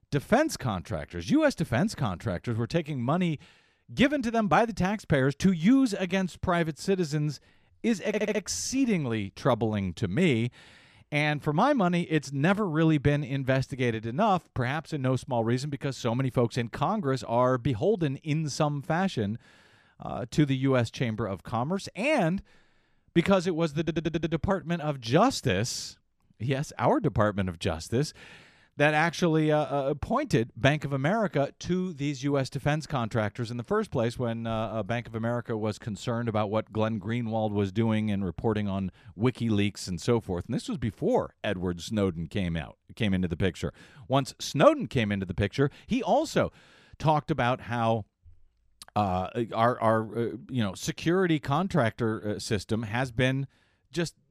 defense contractors u.s defense contractors were taking money given to them by the taxpayers to use against private citizens is exceedingly troubling to me and for my money it's never really been investigated enough perhaps in no small reason because so many folks in congress are beholden in some fashion uh, to the u.s chamber of commerce and because it was the department of justice yes our department of justice that actually uh, appointed bank of america to these u.s defense contractors in the first place when uh, bank of america was concerned about what glenn greenwald was doing and reporting on wikileaks and so forth and this was before edward snowden came out came into the picture once snowden came into the picture he also talked about how uh, our, our uh, you know, security contractor system has been just,